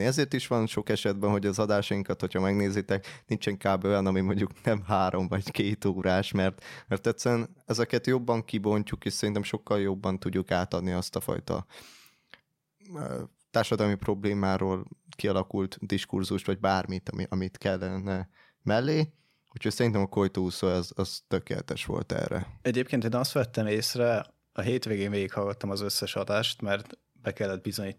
Ezért is van sok esetben, hogy az adásainkat, hogyha megnézitek, nincsen kb. olyan, ami mondjuk nem három vagy két órás, mert, mert egyszerűen ezeket jobban kibontjuk, és szerintem sokkal jobban tudjuk átadni azt a fajta társadalmi problémáról kialakult diskurzust, vagy bármit, ami, amit kellene mellé. Úgyhogy szerintem a kojtóúszó az, az tökéletes volt erre. Egyébként én azt vettem észre, a hétvégén végighallgattam az összes adást, mert be kellett